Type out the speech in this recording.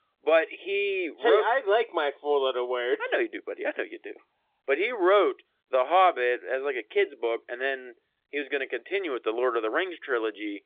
But he, hey, wrote... I like my four-letter words. I know you do, buddy. I know you do. But he wrote. The Hobbit as like a kid's book, and then he was gonna continue with the Lord of the Rings trilogy,